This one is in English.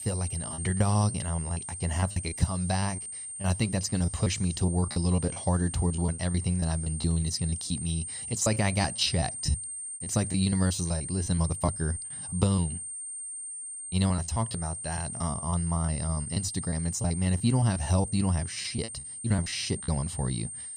feel like an underdog and I'm like, I can have like a comeback. And I think that's going to push me to work a little bit harder towards what everything that I've been doing is going to keep me. It's like I got checked. It's like the universe is like, listen, motherfucker, boom. You know, and I talked about that uh, on my um, Instagram, it's like, man, if you don't have health, you don't have shit. You don't have shit going for you